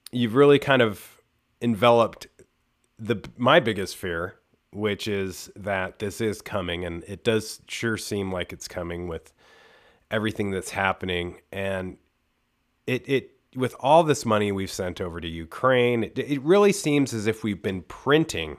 You've really kind of enveloped the my biggest fear, which is that this is coming. And it does sure seem like it's coming with everything that's happening. And it, it With all this money we've sent over to Ukraine, it, it really seems as if we've been printing